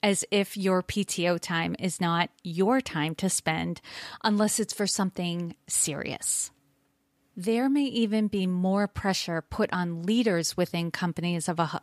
as if your PTO time is not your time to spend unless it's for something serious. There may even be more pressure put on leaders within companies of a,